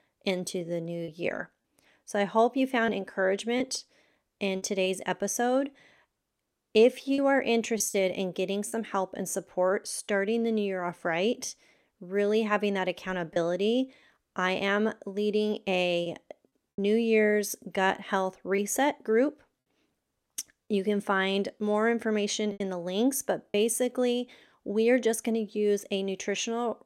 into the new year. So, I hope you found encouragement in today's episode. If you are interested in getting some help and support starting the new year off right, really having that accountability, I am leading a New Year's gut health reset group. You can find more information in the links, but basically, we are just going to use a nutritional